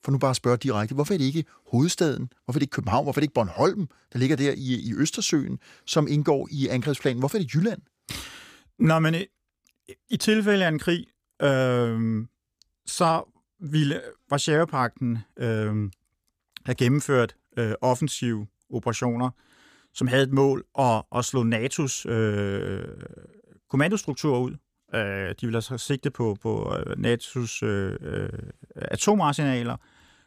for nu bare at spørge direkte, hvorfor er det ikke hovedstaden? Hvorfor er det ikke København? Hvorfor er det ikke Bornholm? Der ligger der i i Østersøen, som indgår i angrebsplanen. Hvorfor er det Jylland? Nå, men i tilfælde af en krig, øh, så ville Varsjævepakten øh, have gennemført øh, offensive operationer, som havde et mål at, at slå NATO's øh, kommandostruktur ud. Øh, de ville altså have sigtet på, på NATO's øh, atomarsenaler,